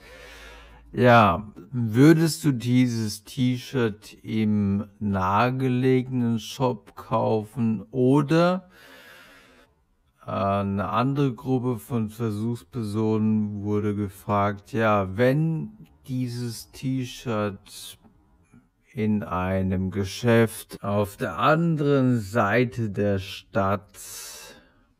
ja, würdest du dieses T-Shirt im nahegelegenen Shop kaufen oder... Eine andere Gruppe von Versuchspersonen wurde gefragt, ja, wenn dieses T-Shirt in einem Geschäft auf der anderen Seite der Stadt,